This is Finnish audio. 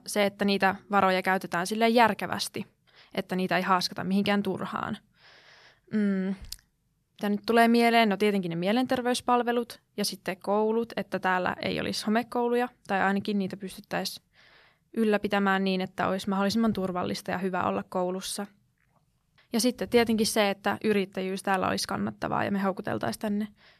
se, että niitä varoja käytetään sille järkevästi että niitä ei haaskata mihinkään turhaan. Mm. Mitä nyt tulee mieleen? No tietenkin ne mielenterveyspalvelut ja sitten koulut, että täällä ei olisi homekouluja, tai ainakin niitä pystyttäisiin ylläpitämään niin, että olisi mahdollisimman turvallista ja hyvä olla koulussa. Ja sitten tietenkin se, että yrittäjyys täällä olisi kannattavaa, ja me houkuteltaisiin tänne